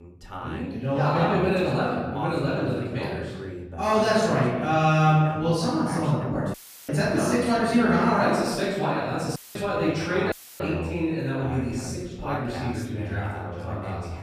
didn't he? I did yeah, Olave, Olave went at 11. He went 11 to the Commanders. Oh, that's right. Um, well, someone's still on the board, aren't Is that the no. six wide receiver gone already? That's a six wide. Uh, that's a wide. They trade up 18, and that would be the six wide receiver to be drafted, Jahan Dotson.